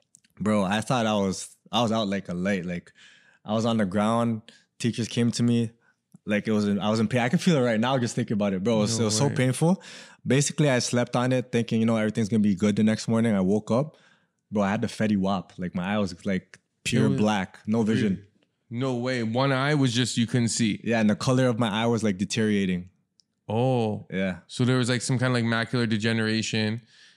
bro i thought i was i was out like a light like i was on the ground teachers came to me like it was i was in pain i can feel it right now just thinking about it bro it was, no it was so painful basically i slept on it thinking you know everything's gonna be good the next morning i woke up bro i had the fetty wop like my eye was like pure really? black no really? vision no way one eye was just you couldn't see yeah and the color of my eye was like deteriorating oh yeah so there was like some kind of like macular degeneration